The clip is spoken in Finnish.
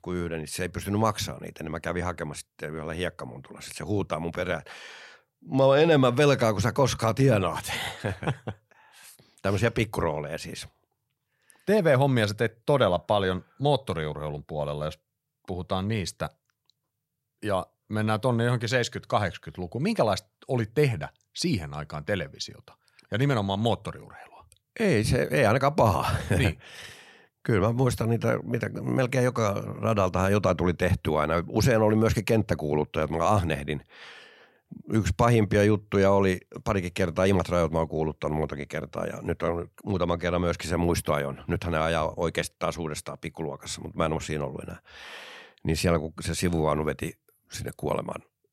kuin yhden, niin se ei pystynyt maksamaan niitä. Niin mä kävin hakemaan sitten yhdellä se huutaa mun perään. Mä oon enemmän velkaa kuin sä koskaan tienaat. Tämmöisiä pikkurooleja siis. TV-hommia sä teet todella paljon moottoriurheilun puolella, jos puhutaan niistä. Ja mennään tuonne johonkin 70-80-lukuun. Minkälaista oli tehdä siihen aikaan televisiota ja nimenomaan moottoriurheilua? Ei, se ei ainakaan paha. Kyllä mä muistan niitä, mitä, melkein joka radaltahan jotain tuli tehtyä aina. Usein oli myöskin kenttäkuuluttaja, että mä ahnehdin. Yksi pahimpia juttuja oli parikin kertaa imatrajoit, mä oon kuuluttanut muutakin kertaa. Ja nyt on muutaman kerran myöskin se muistoajon. Nyt hän ajaa oikeasti taas uudestaan luokassa, mutta mä en oo siinä ollut enää. Niin siellä kun se sivu veti sinne kuolemaan,